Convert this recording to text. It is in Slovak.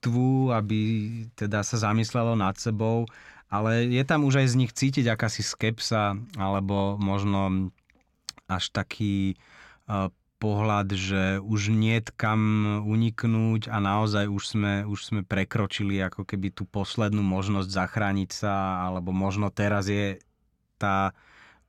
aby teda sa zamyslelo nad sebou, ale je tam už aj z nich cítiť akási skepsa, alebo možno až taký uh, pohľad, že už nie kam uniknúť a naozaj už sme, už sme prekročili ako keby tú poslednú možnosť zachrániť sa, alebo možno teraz je tá uh,